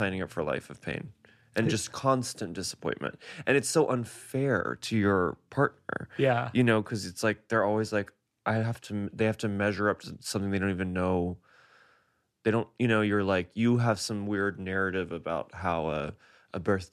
up for life of pain and just constant disappointment and it's so unfair to your partner yeah you know cuz it's like they're always like i have to they have to measure up to something they don't even know they don't you know you're like you have some weird narrative about how a a